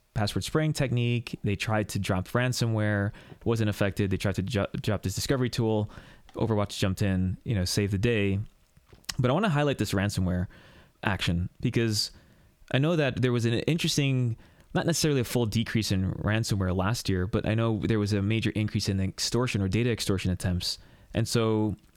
password spraying technique. They tried to drop ransomware, wasn't affected. They tried to ju- drop this discovery tool. Overwatch jumped in, you know, save the day. But I want to highlight this ransomware action because I know that there was an interesting, not necessarily a full decrease in ransomware last year, but I know there was a major increase in extortion or data extortion attempts, and so